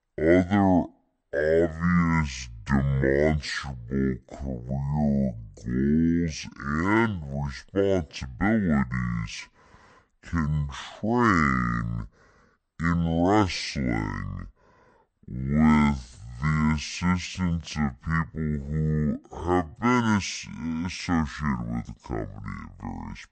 other Obvious demonstrable career goals and responsibilities can train in wrestling with the assistance of people who have been associated with the company at various